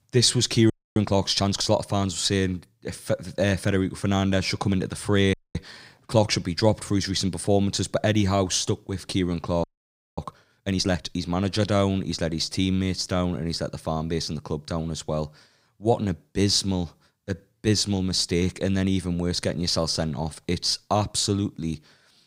this was kieran clark's chance because a lot of fans were saying if federico fernandez should come into the fray clark should be dropped for his recent performances but eddie howe stuck with kieran clark and he's let his manager down, he's let his teammates down, and he's let the fan base and the club down as well. What an abysmal, abysmal mistake, and then even worse, getting yourself sent off. It's absolutely